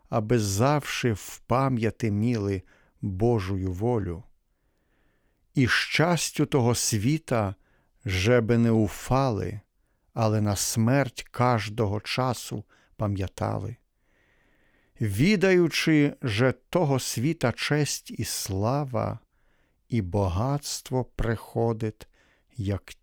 аби завши пам'яті міли Божую волю, і щастю того світа жеби не уфали, але на смерть каждого часу пам'ятали. Відаючи же того світа честь і слава, і багатство приходить, як